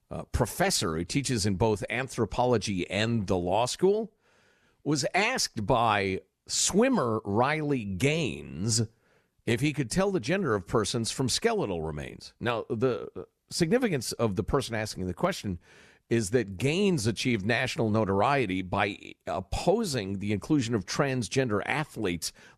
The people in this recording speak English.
a uh, professor who teaches in both anthropology and the law school was asked by swimmer Riley Gaines if he could tell the gender of persons from skeletal remains now the significance of the person asking the question is that Gaines achieved national notoriety by opposing the inclusion of transgender athletes